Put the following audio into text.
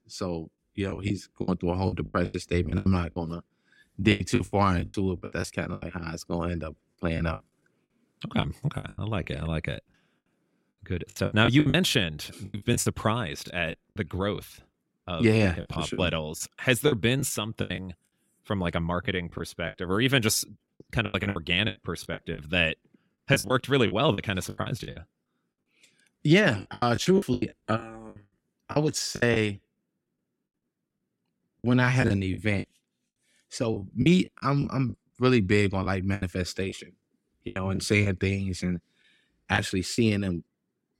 So, you know, he's going through a whole depression statement. I'm not gonna dig too far into it, but that's kinda like how it's gonna end up playing out. Okay. Okay. I like it. I like it. Good stuff. Now you mentioned you've been surprised at the growth of hip hop levels. Has there been something from like a marketing perspective, or even just kind of like an organic perspective that has worked really well that kind of surprised you? Yeah, uh, truthfully, um, I would say when I had an event. So me, I'm I'm really big on like manifestation, you know, and saying things and actually seeing them.